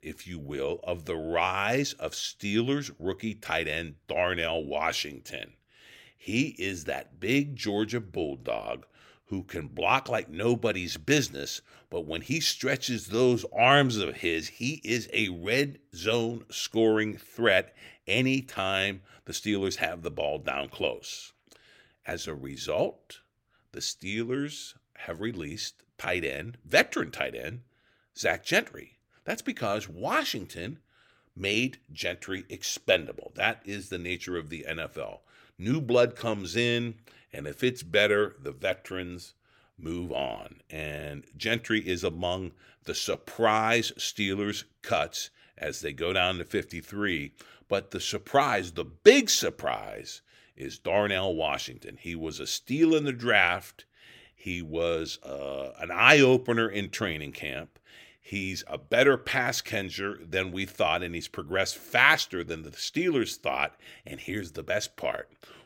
if you will, of the rise of Steelers rookie tight end Darnell Washington. He is that big Georgia bulldog who can block like nobody's business. But when he stretches those arms of his, he is a red zone scoring threat any time the steelers have the ball down close as a result the steelers have released tight end veteran tight end zach gentry that's because washington made gentry expendable that is the nature of the nfl new blood comes in and if it's better the veterans Move on, and Gentry is among the surprise Steelers cuts as they go down to 53. But the surprise, the big surprise, is Darnell Washington. He was a steal in the draft. He was uh, an eye opener in training camp. He's a better pass catcher than we thought, and he's progressed faster than the Steelers thought. And here's the best part: